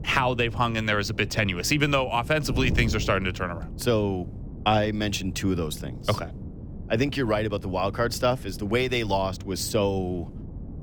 how they've hung in there is a bit tenuous, even though offensively things are starting to turn around. So I mentioned two of those things. Okay, I think you're right about the wild card stuff. Is the way they lost was so